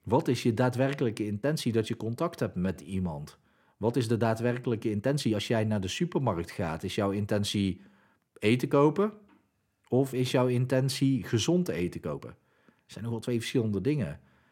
Wat is je daadwerkelijke intentie dat je contact hebt met iemand? Wat is de daadwerkelijke intentie als jij naar de supermarkt gaat? Is jouw intentie eten kopen of is jouw intentie gezond eten kopen? Het zijn ook wel twee verschillende dingen.